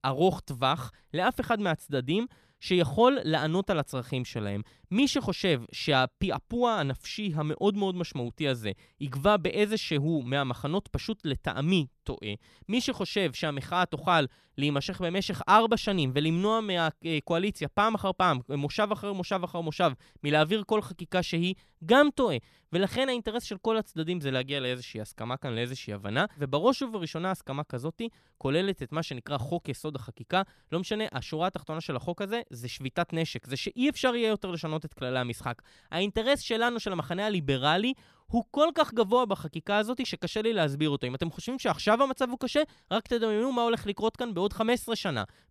ארוך טווח לאף אחד מהצדדים שיכול לענות על הצרכים שלהם. מי שחושב שהפעפוע הנפשי המאוד מאוד משמעותי הזה יקבע באיזשהו מהמחנות, פשוט לטעמי, טועה. מי שחושב שהמחאה תוכל להימשך במשך ארבע שנים ולמנוע מהקואליציה פעם אחר פעם, מושב אחר מושב אחר מושב, מלהעביר כל חקיקה שהיא, גם טועה. ולכן האינטרס של כל הצדדים זה להגיע לאיזושהי הסכמה כאן, לאיזושהי הבנה, ובראש ובראשונה הסכמה כזאתי כוללת את מה שנקרא חוק-יסוד החקיקה. לא משנה, השורה התחתונה של החוק הזה זה שביתת נשק, זה שאי אפשר יהיה יותר לשנות את כללי המשחק. האינטרס שלנו, של המחנה הליברלי, הוא כל כך גבוה בחקיקה הזאת שקשה לי להסביר אותו. אם אתם חושבים שעכשיו המצב הוא קשה, רק תדמיינו מה הולך לקרות כאן בעוד 15 שנה,